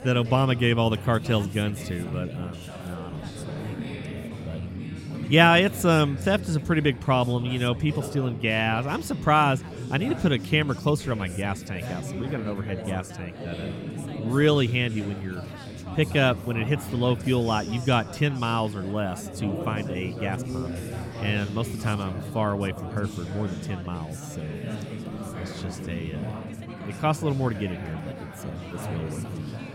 that Obama gave all the cartels guns to. But um, no, I don't. I don't know where it ended up. But yeah, it's um, theft is a pretty big problem. You know, people stealing gas. I'm surprised. I need to put a camera closer on my gas tank out. So we got an overhead gas tank that uh, really handy when your pickup when it hits the low fuel light, you've got ten miles or less to find a gas pump. And most of the time, I'm far away from Hereford, more than ten miles. So, it's just a uh, it costs a little more to get it here, but it's uh, it's well worth the